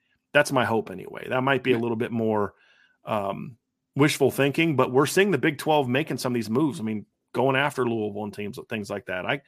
That's my hope, anyway. That might be a yeah. little bit more um, wishful thinking, but we're seeing the Big Twelve making some of these moves. I mean, going after Louisville and teams and things like that. I,